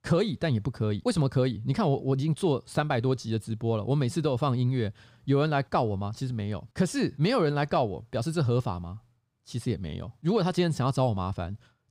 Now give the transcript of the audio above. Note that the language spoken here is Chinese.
可以，但也不可以。为什么可以？你看我我已经做三百多集的直播了，我每次都有放音乐，有人来告我吗？其实没有，可是没有人来告我，表示这合法吗？其实也没有。如果他今天想要找我麻烦